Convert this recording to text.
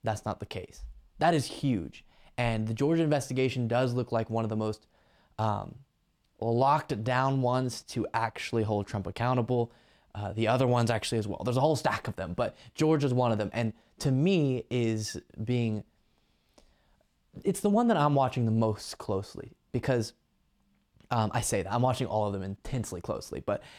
that's not the case. That is huge. And the Georgia investigation does look like one of the most um locked down ones to actually hold trump accountable uh, the other ones actually as well there's a whole stack of them but george is one of them and to me is being it's the one that i'm watching the most closely because um, i say that i'm watching all of them intensely closely but